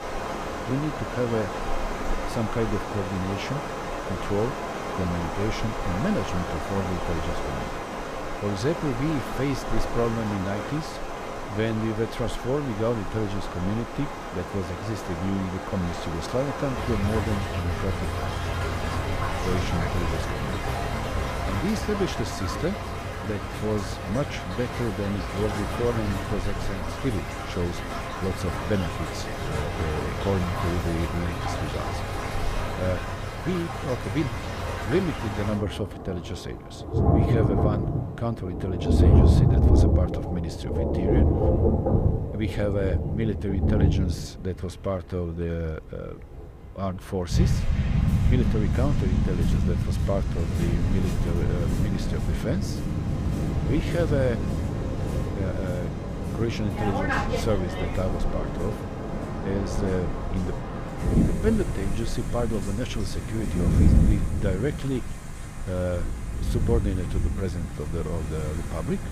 you need to have a some kind of coordination, control, communication, and management of all the intelligence community. For example, we faced this problem in '90s when we were transforming we our intelligence community that was existed during the communist Yugoslavia time to a modern democratic Croatian intelligence community. And we established a system that was much better than it was before, and it was excellent. Still, it shows lots of benefits uh, according to the latest results. Uh, we okay. We limited the numbers of intelligence agencies. We have a one counterintelligence agency that was a part of Ministry of Interior. We have a military intelligence that was part of the uh, Armed Forces. Military counterintelligence that was part of the military uh, Ministry of Defense. We have a, a, a Croatian intelligence service that I was part of, as uh, in the independent agency, part of the National Security Office, directly uh, subordinate to the President of the of the Republic.